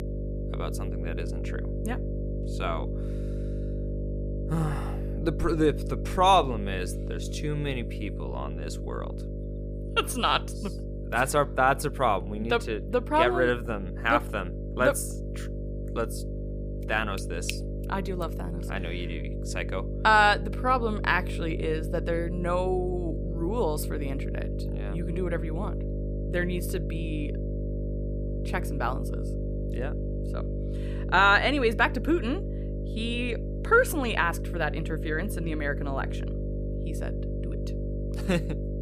about something that isn't true. Yeah. So uh, the the the problem is that there's too many people on this world. That's not. It's, That's our that's a problem. We need the, to the problem, get rid of them. Half the, them. Let's the, tr- let's Thanos this. I do love Thanos. I know you do, you Psycho. Uh the problem actually is that there're no rules for the internet. Yeah. You can do whatever you want. There needs to be checks and balances. Yeah. So. Uh anyways, back to Putin, he personally asked for that interference in the American election. He said, "Do it."